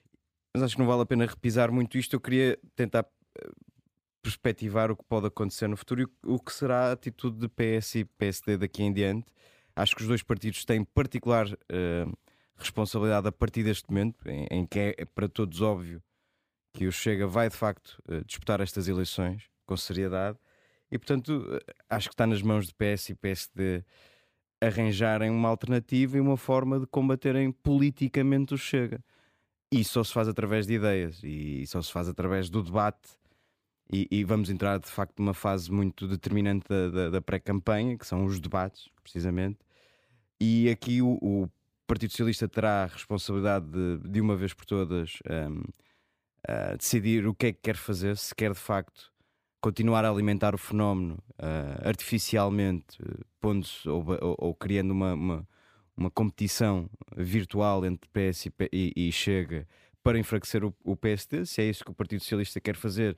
Mas acho que não vale a pena repisar muito isto. Eu queria tentar. Uh, Perspectivar o que pode acontecer no futuro e o que será a atitude de PS e PSD daqui em diante. Acho que os dois partidos têm particular uh, responsabilidade a partir deste momento em, em que é para todos óbvio que o Chega vai de facto uh, disputar estas eleições com seriedade e, portanto, uh, acho que está nas mãos de PS e PSD arranjarem uma alternativa e uma forma de combaterem politicamente o Chega. Isso só se faz através de ideias e só se faz através do debate. E, e vamos entrar, de facto, numa fase muito determinante da, da, da pré-campanha, que são os debates, precisamente. E aqui o, o Partido Socialista terá a responsabilidade de, de uma vez por todas, um, decidir o que é que quer fazer, se quer, de facto, continuar a alimentar o fenómeno uh, artificialmente, ou, ou, ou criando uma, uma, uma competição virtual entre PS e, e, e Chega, para enfraquecer o, o PSD, se é isso que o Partido Socialista quer fazer